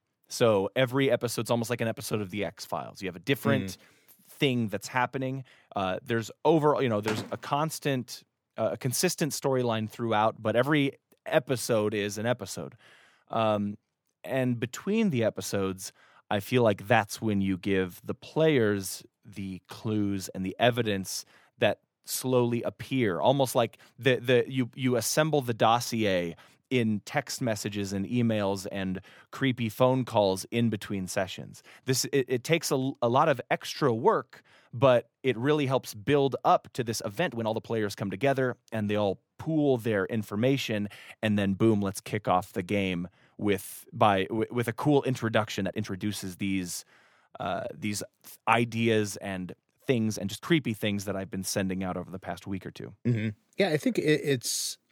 So every episode's almost like an episode of The X Files. You have a different mm. thing that's happening. Uh, there's over, you know, there's a constant, a uh, consistent storyline throughout, but every episode is an episode. Um, and between the episodes, I feel like that's when you give the players the clues and the evidence that slowly appear almost like the the you you assemble the dossier in text messages and emails and creepy phone calls in between sessions this it, it takes a, a lot of extra work but it really helps build up to this event when all the players come together and they all pool their information and then boom let's kick off the game with by with a cool introduction that introduces these uh, these ideas and Things and just creepy things that I've been sending out over the past week or two. Mm-hmm. Yeah, I think it, it's